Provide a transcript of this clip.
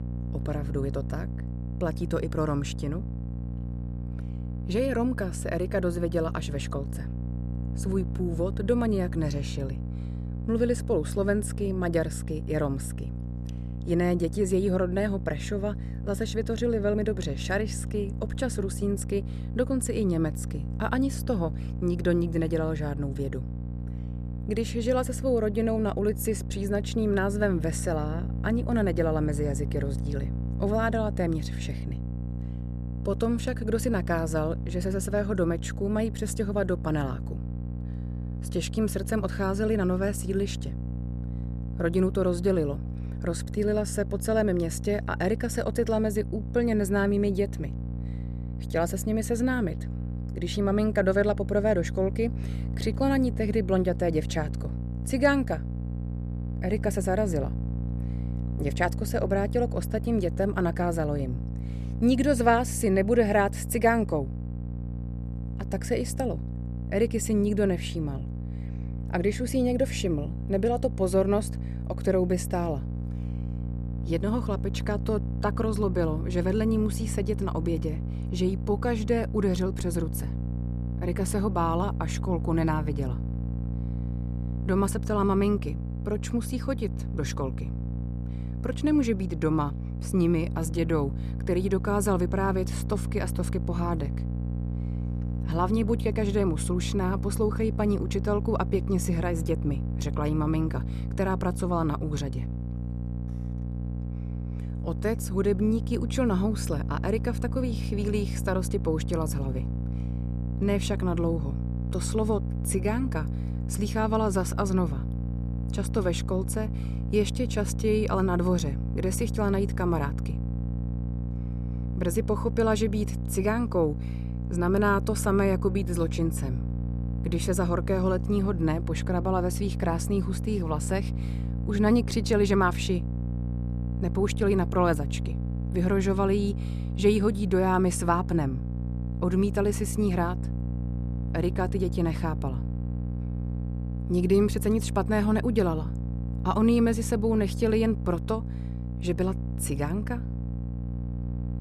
Opravdu je to tak? Platí to i pro romštinu? Že je romka, se Erika dozvěděla až ve školce. Svůj původ doma nijak neřešili. Mluvili spolu slovensky, maďarsky i romsky. Jiné děti z jejího rodného Prešova zase švitořily velmi dobře šarišsky, občas rusínsky, dokonce i německy. A ani z toho nikdo nikdy nedělal žádnou vědu. Když žila se svou rodinou na ulici s příznačným názvem Veselá, ani ona nedělala mezi jazyky rozdíly. Ovládala téměř všechny. Potom však kdo si nakázal, že se ze svého domečku mají přestěhovat do paneláku. S těžkým srdcem odcházeli na nové sídliště. Rodinu to rozdělilo, Rozptýlila se po celém městě a Erika se otitla mezi úplně neznámými dětmi. Chtěla se s nimi seznámit. Když jí maminka dovedla poprvé do školky, křiklo na ní tehdy blonděté děvčátko Cigánka! Erika se zarazila. Děvčátko se obrátilo k ostatním dětem a nakázalo jim: Nikdo z vás si nebude hrát s cigánkou! A tak se i stalo. Eriky si nikdo nevšímal. A když už si někdo všiml, nebyla to pozornost, o kterou by stála. Jednoho chlapečka to tak rozlobilo, že vedle ní musí sedět na obědě, že jí pokaždé udeřil přes ruce. Rika se ho bála a školku nenáviděla. Doma se ptala maminky, proč musí chodit do školky? Proč nemůže být doma s nimi a s dědou, který dokázal vyprávět stovky a stovky pohádek? Hlavně buď ke každému slušná, poslouchej paní učitelku a pěkně si hraj s dětmi, řekla jí maminka, která pracovala na úřadě. Otec hudebníky učil na housle a Erika v takových chvílích starosti pouštila z hlavy. Ne však na dlouho. To slovo cigánka slýchávala zas a znova. Často ve školce, ještě častěji ale na dvoře, kde si chtěla najít kamarádky. Brzy pochopila, že být cigánkou znamená to samé jako být zločincem. Když se za horkého letního dne poškrabala ve svých krásných hustých vlasech, už na ní křičeli, že má vši, nepouštěli na prolezačky. Vyhrožovali jí, že jí hodí do jámy s vápnem. Odmítali si s ní hrát. Rika ty děti nechápala. Nikdy jim přece nic špatného neudělala. A oni ji mezi sebou nechtěli jen proto, že byla cigánka?